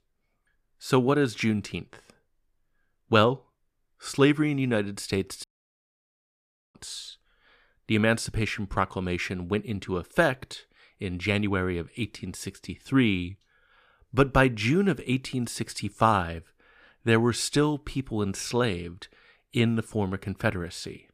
So, what is Juneteenth? Well, slavery in the United States did once. The Emancipation Proclamation went into effect in January of 1863, but by June of 1865, there were still people enslaved. In the former Confederacy.